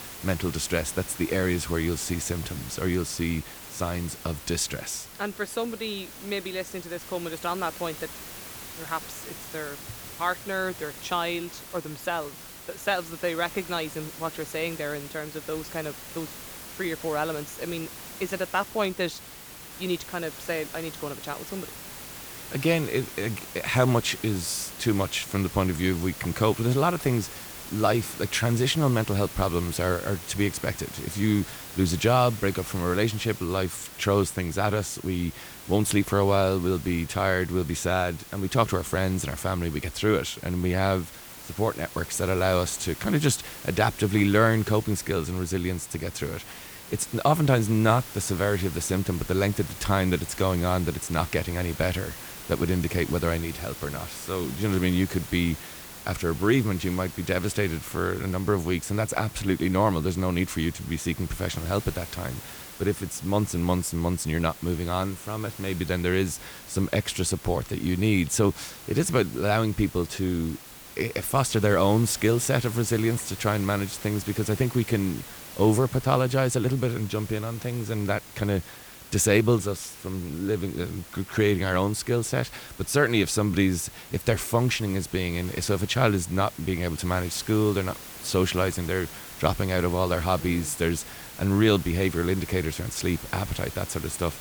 mental distress, that's the areas where you'll see symptoms or you'll see signs of distress. And for somebody maybe listening to this Coma, just on that point that perhaps it's their partner, their child or themselves, themselves that they recognise in what you're saying there in terms of those kind of, those three or four elements. I mean, is it at that point that you need to kind of say, I need to go and have a chat with somebody? again it, it, how much is too much from the point of view of we can cope but there's a lot of things life like transitional mental health problems are are to be expected if you lose a job break up from a relationship life throws things at us we won't sleep for a while we'll be tired we'll be sad and we talk to our friends and our family we get through it and we have Support networks that allow us to kind of just adaptively learn coping skills and resilience to get through it. It's oftentimes not the severity of the symptom, but the length of the time that it's going on that it's not getting any better that would indicate whether I need help or not. So, do you know what I mean? You could be, after a bereavement, you might be devastated for a number of weeks, and that's absolutely normal. There's no need for you to be seeking professional help at that time. But if it's months and months and months and you're not moving on from it, maybe then there is some extra support that you need. So, it is about allowing people to. Foster their own skill set of resilience to try and manage things, because I think we can over pathologize a little bit and jump in on things, and that kind of disables us from living, uh, creating our own skill set. But certainly, if somebody's if they're functioning as being in, so if a child is not being able to manage school, they're not socializing, they're dropping out of all their hobbies, mm-hmm. there's and real behavioral indicators around sleep, appetite, that sort of stuff,